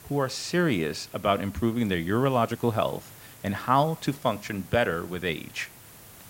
Who are serious about improving their urological health and how to function better with age